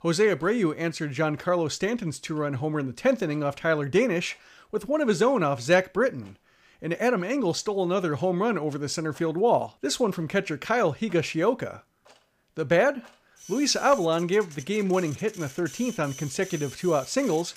Jose Abreu answered John Carlos Stanton's 2 run homer in the 10th inning off Tyler Danish, with one of his own off Zach Britton and Adam Engel stole another home run over the center field wall. This one from catcher Kyle Higashioka. The bad? Luis Avalon gave the game-winning hit in the 13th on consecutive two-out singles,